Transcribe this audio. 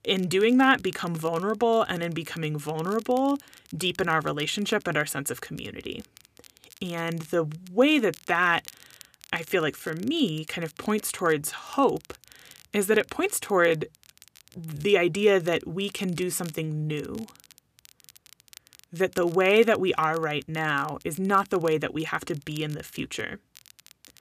in doing that become vulnerable and in becoming vulnerable deepen our relationship and our sense of community and the way that that i feel like for me kind of points towards hope is that it points toward the idea that we can do something new that the way that we are right now is not the way that we have to be in the future